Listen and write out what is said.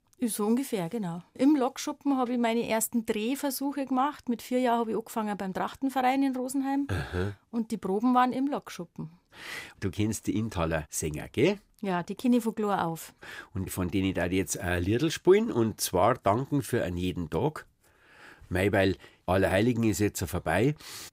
So ungefähr, genau. Im Lokschuppen habe ich meine ersten Drehversuche gemacht. Mit vier Jahren habe ich angefangen beim Trachtenverein in Rosenheim. Aha. Und die Proben waren im Lokschuppen. Du kennst die Inntaler Sänger, gell? Ja, die kenne ich von Chlor auf. Und von denen würd ich jetzt ein Lied Und zwar danken für jeden Tag. Weil Allerheiligen ist jetzt vorbei.